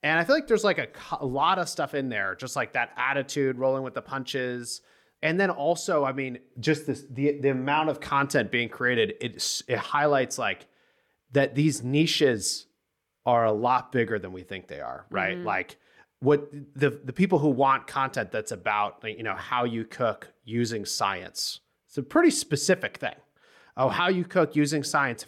And I feel like there's like a, a lot of stuff in there, just like that attitude rolling with the punches. And then also, I mean just this the, the amount of content being created it, it highlights like that these niches are a lot bigger than we think they are, right? Mm-hmm. Like what the, the people who want content that's about like, you know, how you cook using science. it's a pretty specific thing. Oh how you cook using science